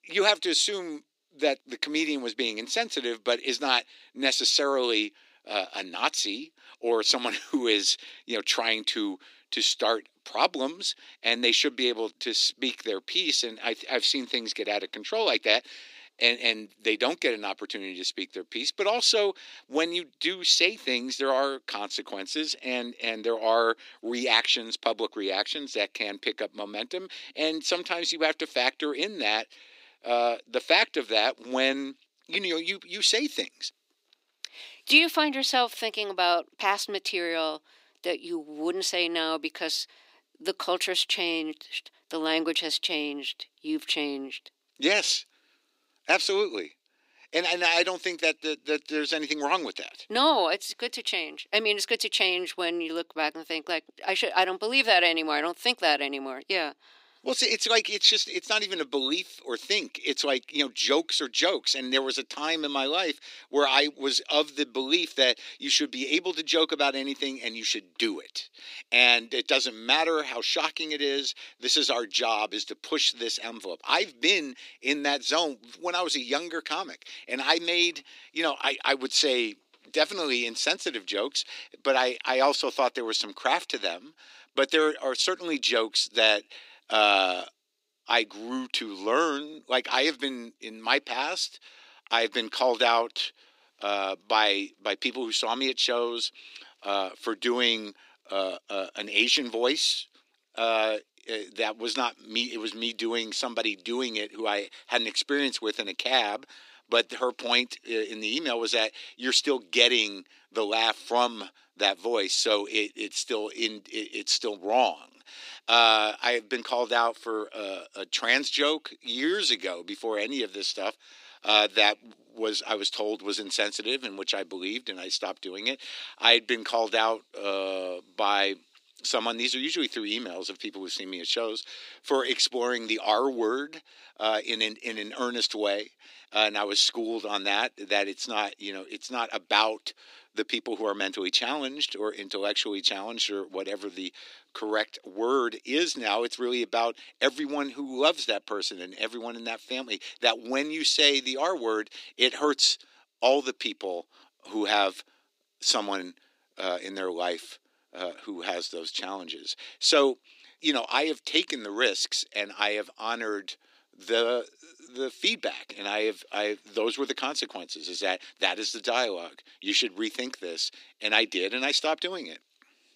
you have to assume that the comedian was being insensitive, but is not necessarily uh, a Nazi or someone who is you know trying to to start. Problems and they should be able to speak their piece. And I've, I've seen things get out of control like that, and and they don't get an opportunity to speak their piece. But also, when you do say things, there are consequences, and, and there are reactions, public reactions that can pick up momentum. And sometimes you have to factor in that uh, the fact of that when you know you you say things. Do you find yourself thinking about past material that you wouldn't say no, because? the cultures changed the language has changed you've changed yes absolutely and and i don't think that, that that there's anything wrong with that no it's good to change i mean it's good to change when you look back and think like i should i don't believe that anymore i don't think that anymore yeah well, it's, it's like it's just, it's not even a belief or think. it's like, you know, jokes are jokes. and there was a time in my life where i was of the belief that you should be able to joke about anything and you should do it. and it doesn't matter how shocking it is, this is our job is to push this envelope. i've been in that zone when i was a younger comic. and i made, you know, i, I would say definitely insensitive jokes, but I, I also thought there was some craft to them. but there are certainly jokes that, uh, I grew to learn. Like I have been in my past, I've been called out uh, by by people who saw me at shows uh, for doing uh, uh, an Asian voice uh, it, that was not me. It was me doing somebody doing it who I had an experience with in a cab. But her point in the email was that you're still getting the laugh from that voice, so it, it's still in. It, it's still wrong. Uh, I have been called out for a, a trans joke years ago, before any of this stuff, uh, that was I was told was insensitive, and which I believed and I stopped doing it. I had been called out uh, by someone; these are usually through emails of people who've seen me at shows for exploring the R word uh, in an, in an earnest way, uh, and I was schooled on that that it's not you know it's not about the people who are mentally challenged or intellectually challenged or whatever the correct word is now it's really about everyone who loves that person and everyone in that family that when you say the r word it hurts all the people who have someone uh, in their life uh, who has those challenges so you know i have taken the risks and i have honored the, the feedback and i have i those were the consequences is that that is the dialogue you should rethink this and i did and i stopped doing it